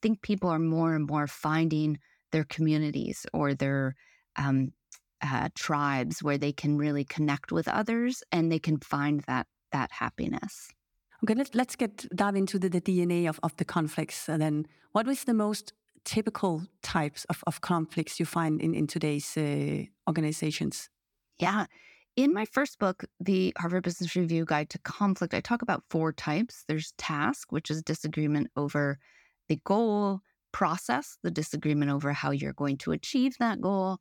people are more and more finding their communities or their um, uh, tribes where they can really connect with others and they can find that that happiness. Okay, let's let's get dive into the, the DNA of, of the conflicts. And then, what was the most typical types of, of conflicts you find in, in today's uh, organizations? Yeah. In my first book, The Harvard Business Review Guide to Conflict, I talk about four types. There's task, which is disagreement over the goal, process, the disagreement over how you're going to achieve that goal,